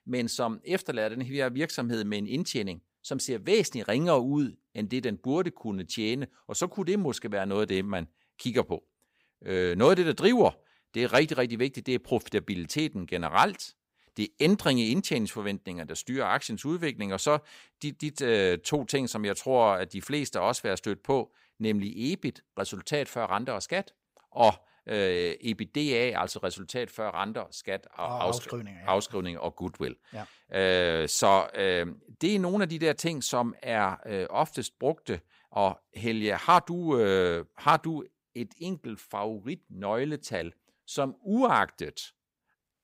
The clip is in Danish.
men som efterlader den her virksomhed med en indtjening, som ser væsentligt ringere ud, end det den burde kunne tjene. Og så kunne det måske være noget af det, man kigger på. Noget af det, der driver. Det er rigtig, rigtig vigtigt. Det er profitabiliteten generelt. Det er ændringer i indtjeningsforventningerne, der styrer aktiens udvikling. Og så de, de to ting, som jeg tror, at de fleste også vil have stødt på, nemlig EBIT, resultat før renter og skat, og ebitda altså resultat før renter, skat og afskrivning ja. og goodwill. Ja. Så det er nogle af de der ting, som er oftest brugte. Og Helge, har du, har du et enkelt nøgletal? som uagtet,